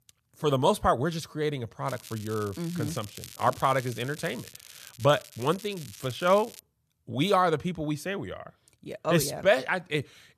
For the most part, we're just creating a product for your mm-hmm. consumption. Our product is entertainment, but one thing for show, sure, we are the people we say we are. Yeah, oh, Especially yeah. I,